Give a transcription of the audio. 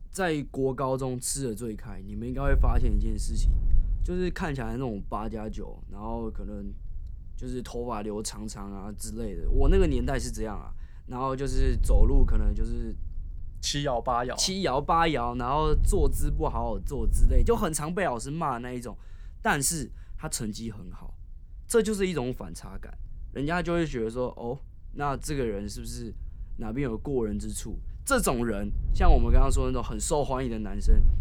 在国高中吃的最开？你们应该会发现一件事情，就是看起来那种八加九，然后可能就是头发留长长啊之类的。我那个年代是这样啊。然后就是走路可能就是七摇八摇，七摇八摇，然后坐姿不好好坐之类，就很常被老师骂那一种。但是他成绩很好，这就是一种反差感，人家就会觉得说，哦，那这个人是不是哪边有过人之处？这种人，像我们刚刚说的那种很受欢迎的男生